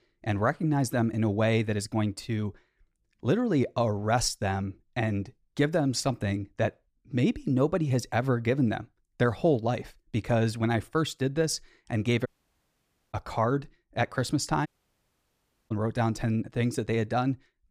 and recognize them in a way that is going to literally arrest them and give them something that maybe nobody has ever given them their whole life. Because when I first did this and gave a card at Christmas time, and wrote down 10 things that they had done.